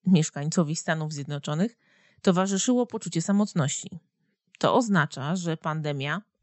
mieszkańcowi Stanów Zjednoczonych towarzyszyło poczucie samotności? To oznacza, że pandemia,